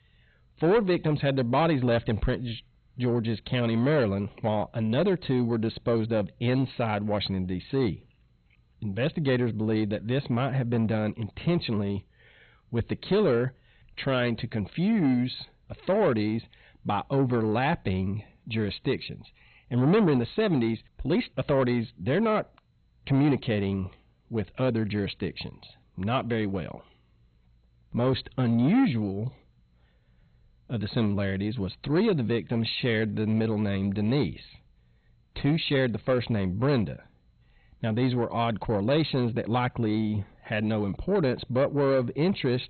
Four victims had their bodies left in Prince George's County, Maryland, while another two were disposed of inside Washington, D.C. Investigators believe that this might have been done intentionally with the killer trying to confuse authorities by overlapping jurisdictions. And remember, in the 70s, police authorities, they're not communicating with other jurisdictions not very well most unusual of the similarities was three of the victims shared the middle name denise two shared the first name brenda now these were odd correlations that likely had no importance but were of